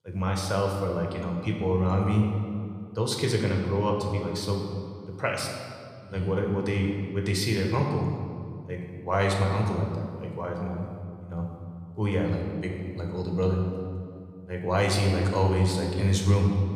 like myself or like, you know, people around me, those kids are gonna grow up to be like so depressed. Like what? What they what they see their uncle, like why is my uncle like that? Like why is my you know oh yeah like big like older brother, like why is he like always like in his room?